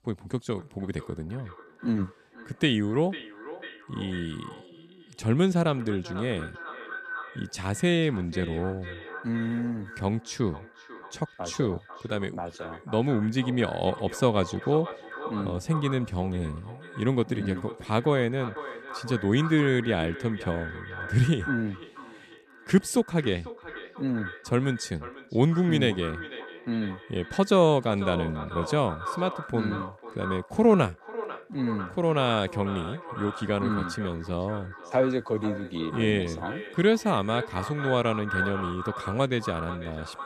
본격적으로 보급이 됐거든요. 음. 그때 이후로 이 젊은 사람들 중에 이 자세의 문제로 음. 경추, 척추, 그 다음에 너무 움직임이 어, 없어가지고 음. 어, 생기는 병에 이런 것들이 음. 과거에는 진짜 노인들이 알던 병들이 음. 급속하게 음. 젊은층, 온 국민에게 음. 음. 예, 퍼져간다는 거죠. 스마트폰 음. 그다음에 코로나, 음. 코로나 격리 요 기간을 음. 거치면서 사회적 거리두기 예, 그래서 아마 가속노화라는 개념이 더 강화되지 않았나